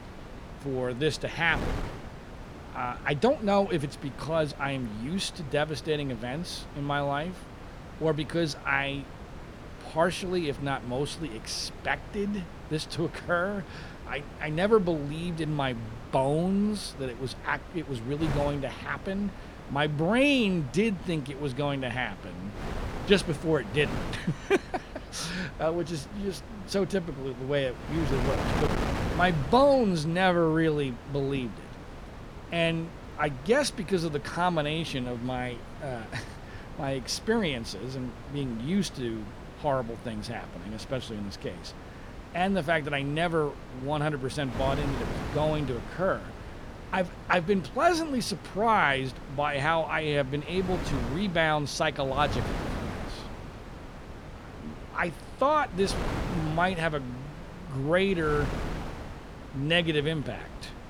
for this to happen. Uh, I don't know if it's because I'm used to devastating events in my life or because I partially, if not mostly, expected this to occur. I, I never believed in my bones that it was ac- it was really going to happen. My brain did think it was going to happen just before it didn't, uh, which is just so typical of the way it usually works. But my bones never really believed it. And I guess because of the combination of my uh, my experiences and being used to horrible things happening, especially in this case, and the fact that I never one hundred percent bought in that it was going to occur, I've I've been pleasantly surprised by how I have been able to rebound psychologically from this. I, I thought this might have a greater negative impact